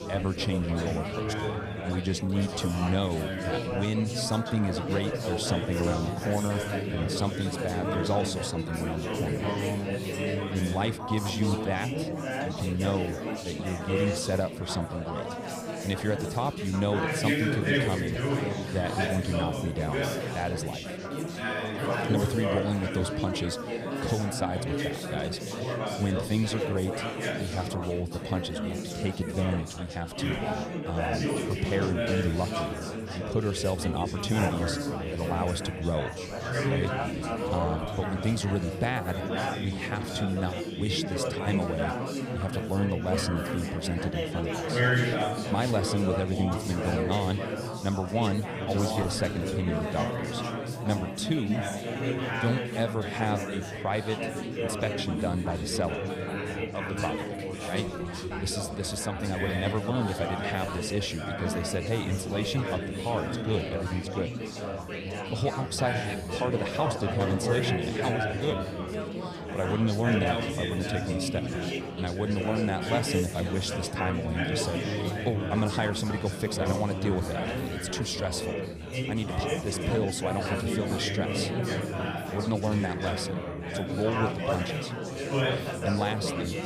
ever changing roller coaster. And we just need to know that when something is great, there's something around the corner. And when something's bad, there's also something around the corner. When life gives you that, you can know that you're getting set up for something great. And if you're at the top, you know that something could be coming that is going to knock me down. That is life. Number three, rolling with those punches coincides with that, guys. When things are great, we have to roll with the punches. We have to take advantage. We have to um, prepare and be lucky and put ourselves in opportunities that allow us to grow. Okay. Um, but when things are really bad, we have to not wish this time away we have to learn the lesson that's being presented in front of us my lesson with everything that's been going on number one always get a second opinion with doctors number two don't ever have a private inspection done by the seller of the property right this is this is something i would have never learned if i didn't have this issue because they said hey insulation up to par it's good everything's good the whole outside part of the house didn't have insulation in it how was it good but I wouldn't have learned that if I wouldn't have taken the step, and I wouldn't have learned that lesson if I wished this time away and just said, "Oh, I'm going to hire somebody to go fix that. I don't want to deal with it. I, it's too stressful. I need to pop this pill so I don't have to feel this stress." I wouldn't have learned that lesson. So roll with the punches. And lastly,